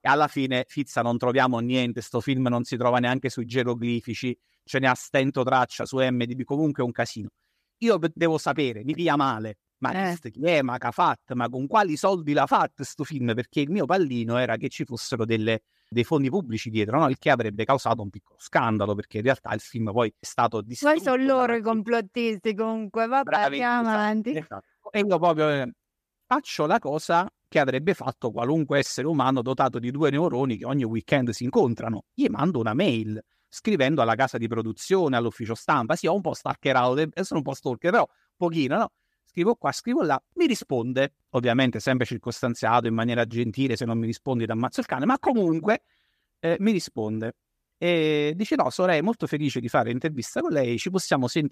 E alla fine, Fizza, non troviamo niente. Sto film non si trova neanche sui geroglifici. Ce ne ha stento traccia su MDB. Comunque è un casino. Io be- devo sapere, mi pia male. Ma eh. chi è? Ma che ha Ma con quali soldi l'ha fatto sto film? Perché il mio pallino era che ci fossero delle, dei fondi pubblici dietro, no? Il che avrebbe causato un piccolo scandalo. Perché in realtà il film poi è stato distrutto. Poi sono loro davanti. i complottisti, comunque. Va bene, andiamo avanti. E io proprio... Ehm, Faccio la cosa che avrebbe fatto qualunque essere umano dotato di due neuroni che ogni weekend si incontrano, gli mando una mail scrivendo alla casa di produzione, all'ufficio stampa, sì, ho un po' stalkerato sono un po' stalkerato, però pochino, no. Scrivo qua, scrivo là, mi risponde, ovviamente sempre circostanziato in maniera gentile, se non mi rispondi ti ammazzo il cane, ma comunque eh, mi risponde e dice "No, sarei molto felice di fare intervista con lei, ci possiamo